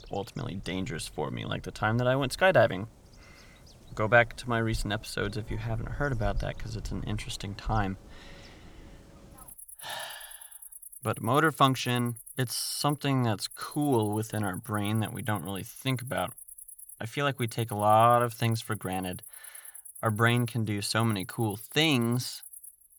ultimately dangerous for me, like the time that I went skydiving. Go back to my recent episodes if you haven't heard about that because it's an interesting time. But motor function, it's something that's cool within our brain that we don't really think about. I feel like we take a lot of things for granted. Our brain can do so many cool things.